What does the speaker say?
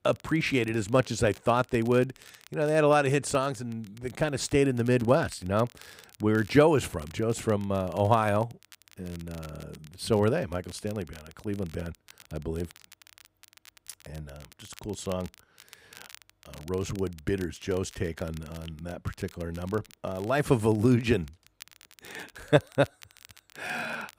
appreciated as much as I thought they would. You know, they had a lot of hit songs and they kind of stayed in the Midwest. You know, where Joe is from. Joe's from uh, Ohio, and uh, so are they. Michael Stanley band, a Cleveland band, I believe, and uh, just a cool song. Uh, Rosewood bitters Joe's take on, on that particular number, uh, Life of Illusion,